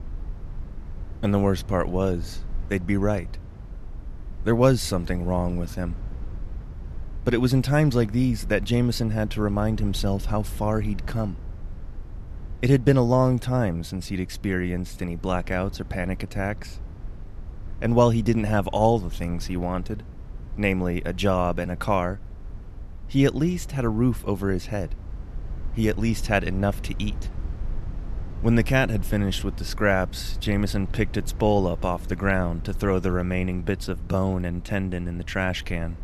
And the worst part was, they'd be right. There was something wrong with him. But it was in times like these that Jameson had to remind himself how far he'd come. It had been a long time since he'd experienced any blackouts or panic attacks. And while he didn't have all the things he wanted, namely, a job and a car, he at least had a roof over his head. He at least had enough to eat. When the cat had finished with the scraps, Jameson picked its bowl up off the ground to throw the remaining bits of bone and tendon in the trash can.